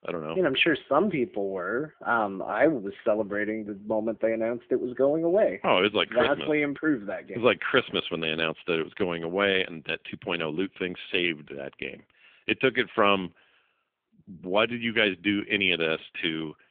I don't know. I mean, I'm sure some people were. Um, I was celebrating the moment they announced it was going away. Oh, it was like Christmas. Vastly improved that game. It was like Christmas when they announced that it was going away, and that 2.0 loot thing saved that game. It took it from why did you guys do any of this to